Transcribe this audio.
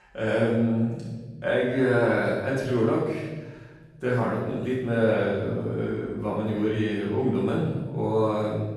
jeg, jeg tror nok det har nok litt med uh, hva man gjorde i ungdommen. Og,